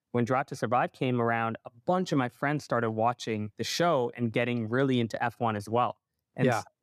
when Drive to Survive came around, a bunch of my friends started watching the show and getting really into F1 as well. And yeah.